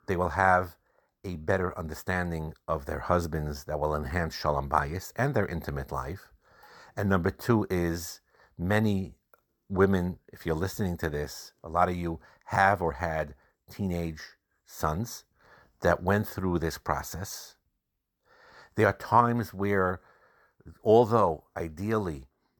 they will have a better understanding of their husbands that will enhance Shalom bias and their intimate life. And number two is many women, if you're listening to this, a lot of you have or had teenage sons that went through this process there are times where although ideally